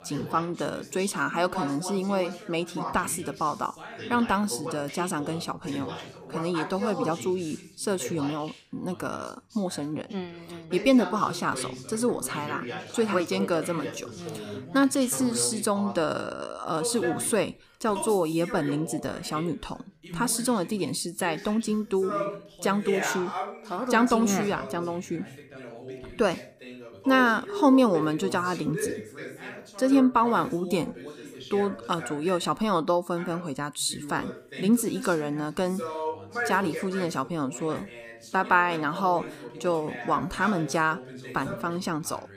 警方的追查还有可能是因为媒体大肆的报道，让当时的家长跟小朋友可能也都会比较注意社区有没有那个陌生人、嗯嗯，也变得不好下手，这是我猜啦。最以才间隔了这么久。嗯、那这次失踪的呃是五岁，叫做野本林子的小女童，她失踪的地点是在东京都江都区、啊、江东区啊江东区。对，那后面我们就叫她林子。这天傍晚五点多，呃左右，小朋友都纷纷回家吃饭。林子一个人呢，跟家里附近的小朋友说拜拜，然后就往他们家反方向走